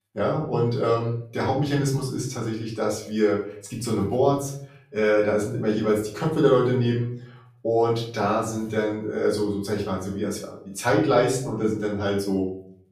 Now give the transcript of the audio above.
ja, und ähm, der Hauptmechanismus ist tatsächlich, dass wir, es gibt so eine Boards, äh, da sind immer jeweils die Köpfe der Leute neben und da sind dann äh, so, so ich mal, so wie die also Zeit leisten und da sind dann halt so